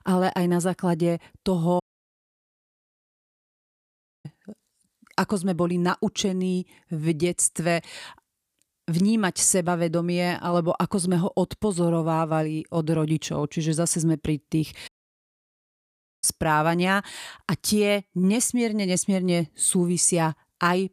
ale aj na základe toho, ako sme boli naučení v detstve vnímať sebavedomie alebo ako sme ho odpozorovávali od rodičov, čiže zase sme pri tých správania a tie nesmierne nesmierne súvisia aj